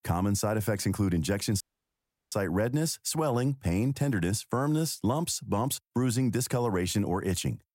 Common side effects include injection site redness, swelling, pain, tenderness, firmness, lumps, bumps, bruising, discoloration or itching.